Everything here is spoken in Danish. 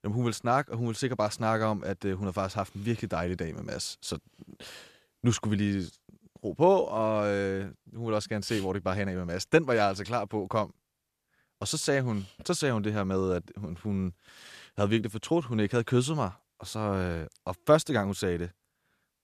Jamen, hun vil snakke og hun vil sikkert bare snakke om at øh, hun har faktisk haft en virkelig dejlig dag med Mas. Så nu skulle vi lige ro på og øh, hun ville også gerne se hvor det bare hen i med Mas. Den var jeg altså klar på. Kom. Og så sagde hun, så sagde hun det her med at hun hun havde virkelig fortrudt hun ikke havde kysset mig og så øh, og første gang hun sagde det.